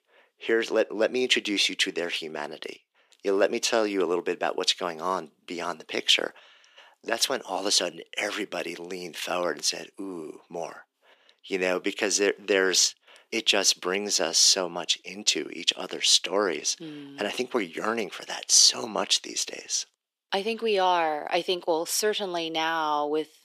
Here's let let me introduce you to their humanity. You let me tell you a little bit about what's going on beyond the picture." That's when all of a sudden everybody leaned forward and said, "Ooh, more." You know, because there, there's, it just brings us so much into each other's stories. Mm. And I think we're yearning for that so much these days. I think we are. I think, well, certainly now with,